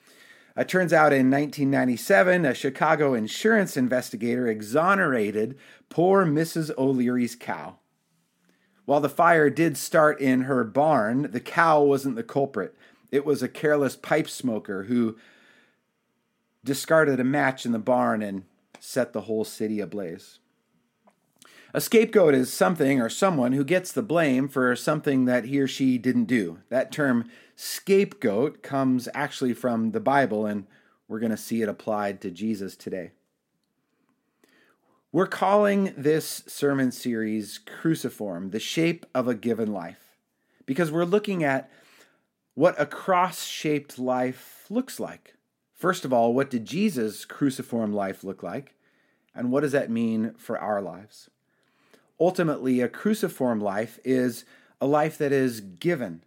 It turns out in 1997, a Chicago insurance investigator exonerated poor Mrs. O'Leary's cow. While the fire did start in her barn, the cow wasn't the culprit. It was a careless pipe smoker who discarded a match in the barn and set the whole city ablaze. A scapegoat is something or someone who gets the blame for something that he or she didn't do. That term scapegoat comes actually from the Bible, and we're going to see it applied to Jesus today. We're calling this sermon series Cruciform, the Shape of a Given Life, because we're looking at what a cross shaped life looks like. First of all, what did Jesus' cruciform life look like? And what does that mean for our lives? Ultimately, a cruciform life is a life that is given.